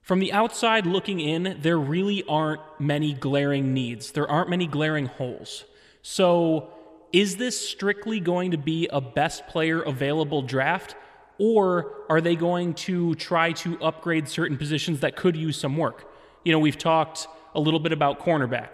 from the outside looking in, there really aren't many glaring needs. There aren't many glaring holes. So, is this strictly going to be a best player available draft or are they going to try to upgrade certain positions that could use some work? You know, we've talked a little bit about cornerback